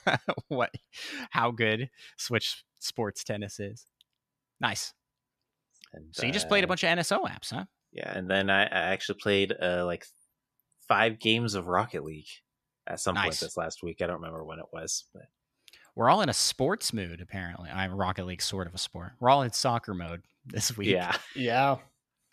what, what, how good Switch Sports Tennis is. Nice. And so uh, you just played a bunch of NSO apps, huh? Yeah, and then I, I actually played uh, like five games of Rocket League at some nice. point this last week. I don't remember when it was, but. We're all in a sports mood, apparently. I'm Rocket League, sort of a sport. We're all in soccer mode this week. Yeah, yeah.